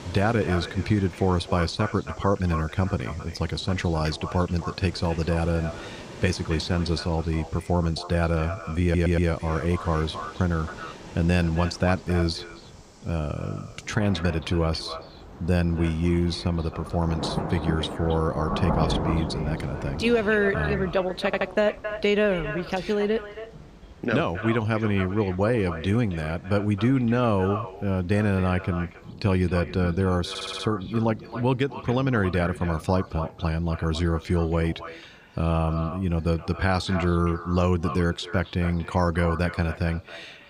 data is computed for us by a separate department in our company. It's like a centralized department that takes all the data and basically sends us all the performance data via our ACARS printer. And then once that is uh, transmitted to us, then we use some of the performance figures for our takeoff speeds and that kind of thing. Do you ever, um, do you ever double check that data or recalculate it? No. no, we don't have any real way of doing that, but we do know. Uh, Dana and I can tell you that uh, there are certain you know, like we'll get the preliminary data from our flight plan, like our zero fuel weight, um, you know, the the passenger load that they're expecting, cargo, that kind of thing.